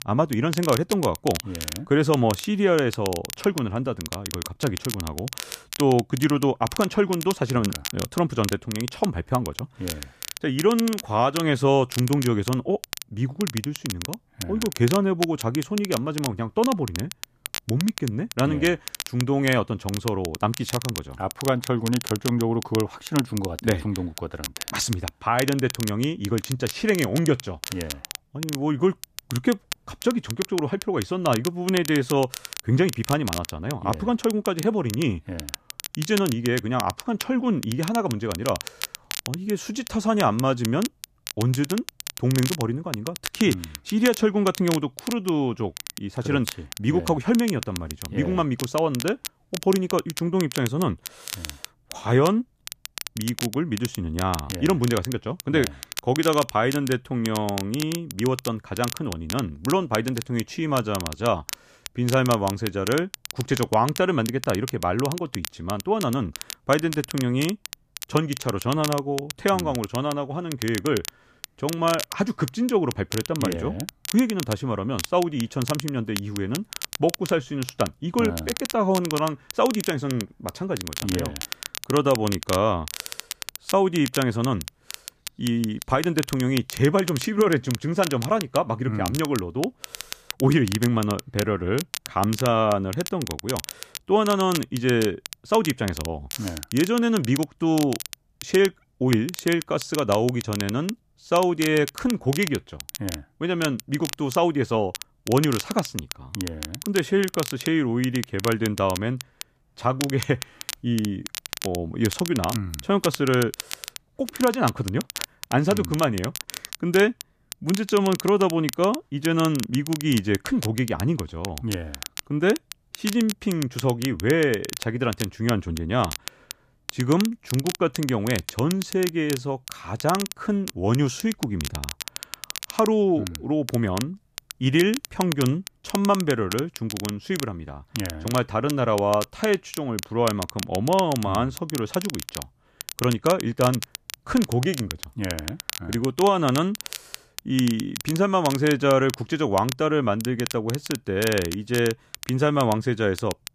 아마도 이런 생각을 했던 것 같고. 예. 그래서 뭐 시리얼에서 철군을 한다든가 이걸 갑자기 철군하고 또그 뒤로도 아프간 철군도 사실은 그러니까. 트럼프 전 대통령이 처음 발표한 거죠. 예. 자, 이런 과정에서 중동 지역에서는 어? 미국을 믿을 수 있는가? 예. 어, 이거 계산해보고 자기 손익이 안 맞으면 그냥 떠나버리네? 못 믿겠네라는 예. 게 중동의 어떤 정서로 남기 시작한 거죠. 아프간 철군이 결정적으로 그걸 확신을 준것 같아요. 네. 중동 국가들한테. 맞습니다. 바이든 대통령이 이걸 진짜 실행에 옮겼죠. 예. 아니 뭐 이걸 그렇게 갑자기 전격적으로 할 필요가 있었나. 이 부분에 대해서 굉장히 비판이 많았잖아요. 예. 아프간 철군까지 해버리니 예. 이제는 이게 그냥 아프간 철군 이게 하나가 문제가 아니라 어, 이게 수지 타산이 안 맞으면 언제든 동맹도 버리는 거 아닌가. 특히 음. 시리아 철군 같은 경우도 쿠르드족. 이 사실은 그렇지. 미국하고 예. 혈맹이었단 말이죠. 예. 미국만 믿고 싸웠는데, 어, 버리니까 중동 입장에서는 예. 과연 미국을 믿을 수 있느냐, 예. 이런 문제가 생겼죠. 근데 예. 거기다가 바이든 대통령이 미웠던 가장 큰 원인은, 물론 바이든 대통령이 취임하자마자 빈살만 왕세자를 국제적 왕따를 만들겠다, 이렇게 말로 한 것도 있지만 또 하나는 바이든 대통령이 전기차로 전환하고 태양광으로 음. 전환하고 하는 계획을 정말 아주 급진적으로 발표를 했단 말이죠. 예. 그 얘기는 다시 말하면, 사우디 2030년대 이후에는 먹고 살수 있는 수단, 이걸 네. 뺏겠다고 하는 거랑, 사우디 입장에서는 마찬가지인 거잖아요. 예. 그러다 보니까, 사우디 입장에서는, 이 바이든 대통령이 제발 좀 11월에 좀 증산 좀 하라니까, 막 이렇게 음. 압력을 넣어도, 오히려 2 0 0만 배럴을 감산을 했던 거고요. 또 하나는, 이제, 사우디 입장에서, 네. 예전에는 미국도 쉘 오일, 쉘 가스가 나오기 전에는, 사우디의 큰 고객이었죠. 예. 왜냐면 하 미국도 사우디에서 원유를 사갔으니까. 예. 근데 셰일가스, 셰일 오일이 개발된 다음엔 자국의이어 이 석유나 음. 천연가스를 꼭 필요하진 않거든요. 안 사도 음. 그만이에요. 근데 문제점은 그러다 보니까 이제는 미국이 이제 큰 고객이 아닌 거죠. 예. 근데 시진핑 주석이 왜 자기들한테는 중요한 존재냐? 지금 중국 같은 경우에 전 세계에서 가장 큰 원유 수입국입니다. 하루로 음. 보면 1일 평균 천만 배럴을 중국은 수입을 합니다. 예. 정말 다른 나라와 타의 추종을 불허할 만큼 어마어마한 음. 석유를 사주고 있죠. 그러니까 일단 큰 고객인 거죠. 예. 예. 그리고 또 하나는 이빈살만 왕세자를 국제적 왕따를 만들겠다고 했을 때 이제 빈살만 왕세자에서